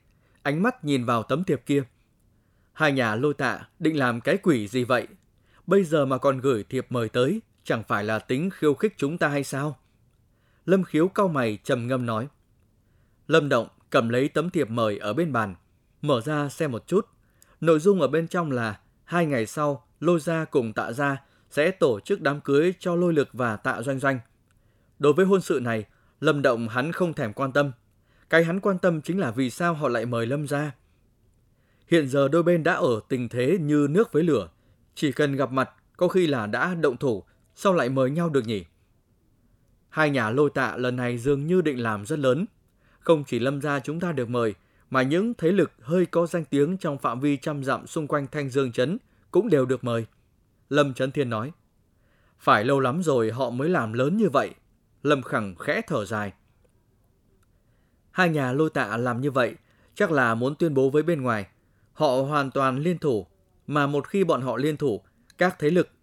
ánh mắt nhìn vào tấm thiệp kia hai nhà lôi tạ định làm cái quỷ gì vậy bây giờ mà còn gửi thiệp mời tới chẳng phải là tính khiêu khích chúng ta hay sao lâm khiếu cau mày trầm ngâm nói lâm động cầm lấy tấm thiệp mời ở bên bàn mở ra xem một chút nội dung ở bên trong là hai ngày sau Lôi Gia cùng Tạ Gia sẽ tổ chức đám cưới cho Lôi Lực và Tạ Doanh Doanh. Đối với hôn sự này, Lâm Động hắn không thèm quan tâm. Cái hắn quan tâm chính là vì sao họ lại mời Lâm ra. Hiện giờ đôi bên đã ở tình thế như nước với lửa. Chỉ cần gặp mặt có khi là đã động thủ, sau lại mời nhau được nhỉ? Hai nhà lôi tạ lần này dường như định làm rất lớn. Không chỉ Lâm ra chúng ta được mời, mà những thế lực hơi có danh tiếng trong phạm vi trăm dặm xung quanh Thanh Dương Trấn cũng đều được mời. Lâm Trấn Thiên nói, phải lâu lắm rồi họ mới làm lớn như vậy. Lâm Khẳng khẽ thở dài. Hai nhà lôi tạ làm như vậy chắc là muốn tuyên bố với bên ngoài. Họ hoàn toàn liên thủ, mà một khi bọn họ liên thủ, các thế lực